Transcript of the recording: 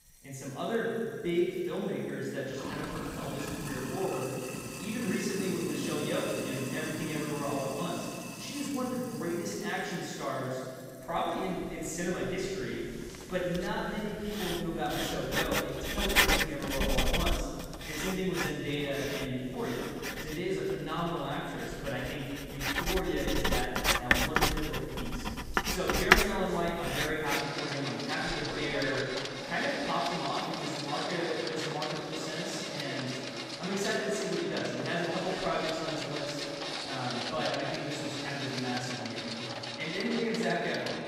and some other big filmmakers that just kind of propelled his career forward even recently with Michelle Yeoh in Everything, Everywhere, All at Once. She is one of the greatest action stars probably in, in cinema history, but not many people knew about Michelle Yeoh until Everything, Everywhere, All at Once. And same thing with Zendaya and Euphoria. Zendaya is a phenomenal actress, but I think Euphoria is that that one pivotal piece. So Jeremy Allen White, I'm very happy for him. I'm happy The Bear kind of popped him off in this, market, this marketable sense and... I'm excited to see what he does. He has a couple projects on his list, um, but I think this was kind of his massive year. And then we have Zach Efron,